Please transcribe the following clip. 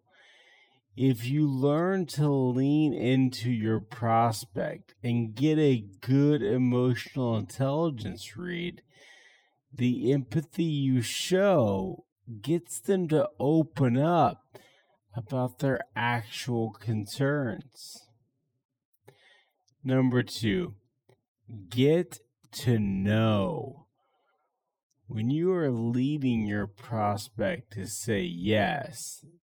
If you learn to lean into your prospect and get a good emotional intelligence read, the empathy you show gets them to open up about their actual concerns. Number two, get to know. When you are leading your prospect to say yes,